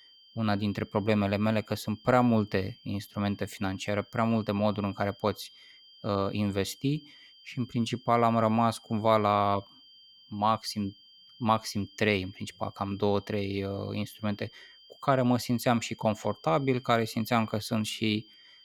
Una dintre problemele mele că sunt prea multe instrumente financiare, prea multe moduri în care poți uh, investi, și în principal am rămas cumva la maxim, maxim 3, în principal cam 2-3 uh, instrumente cu care mă simțeam și confortabil, care simțeam că sunt și,